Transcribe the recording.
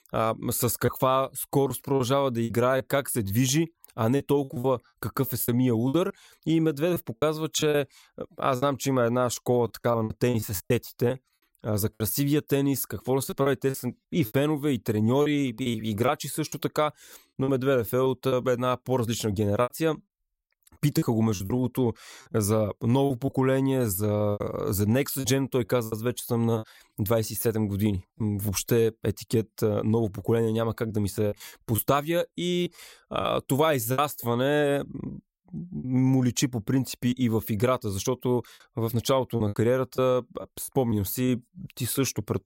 а, с каква скорост продължава да играе, как се движи, а не толкова какъв е самия удар. И Медведев показва, че аз знам, че има една школа такава на тенис-естетите, за красивия тенис, какво да се прави. Те са и фенове, и треньори, и играчи също така, но Медведев е от една по-различна генерация. Питаха го, между другото, за ново поколение, за, за Next Gen. Той каза: Аз вече съм на 27 години. Въобще, етикет ново поколение няма как да ми се поставя. И а, това израстване. Му личи по принципи и в играта, защото в началото на кариерата, спомням си, ти също